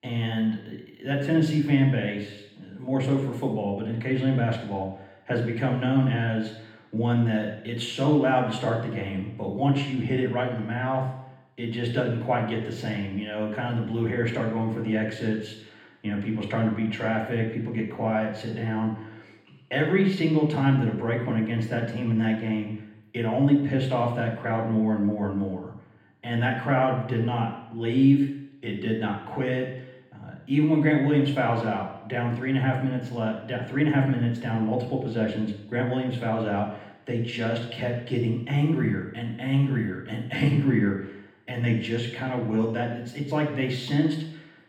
And that Tennessee fan base, more so for football, but occasionally in basketball, has become known as one that it's so loud to start the game, but once you hit it right in the mouth, it just doesn't quite get the same. You know, kind of the blue hair start going for the exits. You know, people starting to beat traffic. People get quiet, sit down. Every single time that a break went against that team in that game, it only pissed off that crowd more and more and more. And that crowd did not leave. It did not quit. Uh, even when Grant Williams fouls out, down three and a half minutes left. Down three and a half minutes. Down multiple possessions. Grant Williams fouls out. They just kept getting angrier and angrier and angrier. And they just kind of willed that. It's it's like they sensed.